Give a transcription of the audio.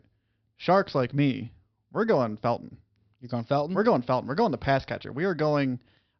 Sharks like me, we're going Felton. You're going Felton? We're going Felton. We're going the pass catcher. We are going...